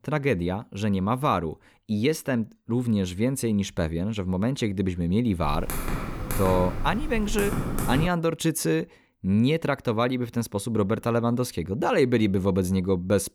tragedia, że nie ma waru. I jestem również więcej niż pewien, że w momencie gdybyśmy mieli var, to ani Węgrzy, ani Andorczycy nie traktowaliby w ten sposób Roberta Lewandowskiego, dalej byliby wobec niego bez,